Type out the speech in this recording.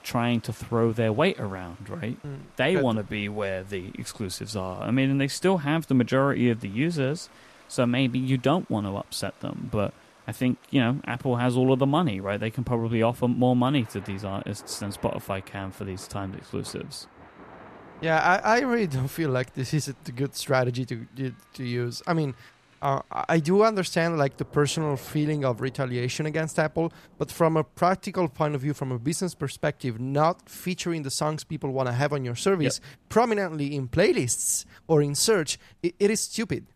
trying to throw their weight around, right? Mm. They want to be where the exclusives are. I mean, and they still have the majority of the users, so maybe you don't want to upset them. But I think, you know, Apple has all of the money, right? They can probably offer more money to these artists than Spotify can for these timed exclusives. Yeah, I, I really don't feel like this is a good strategy to to use. I mean, uh, I do understand like the personal feeling of retaliation against Apple, but from a practical point of view, from a business perspective, not featuring the songs people want to have on your service yep. prominently in playlists or in search, it, it is stupid.